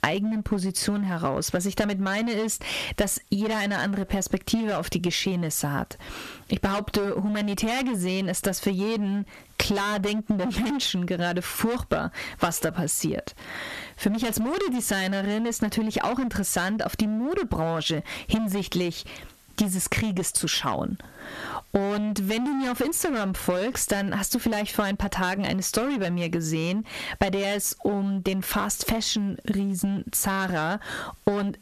eigenen Position heraus. Was ich damit meine ist, dass jeder eine andere Perspektive auf die Geschehnisse hat. Ich behaupte, humanitär gesehen ist das für jeden klar denkenden Menschen gerade furchtbar, was da passiert. Für mich als Modedesignerin ist natürlich auch interessant, auf die Modebranche hinsichtlich dieses Krieges zu schauen. Und wenn du mir auf Instagram folgst, dann hast du vielleicht vor ein paar Tagen eine Story bei mir gesehen, bei der es um den Fast-Fashion-Riesen Zara und